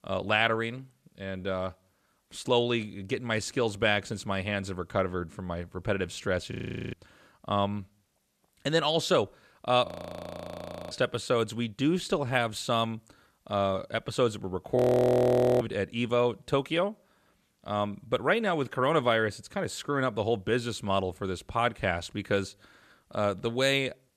uh, laddering and uh, slowly getting my skills back since my hands have recovered from my repetitive stress injury. Um, and then also uh, podcast episodes, we do still have some uh, episodes that were recorded saved at Evo Tokyo. Um, but right now, with coronavirus, it's kind of screwing up the whole business model for this podcast because uh, the way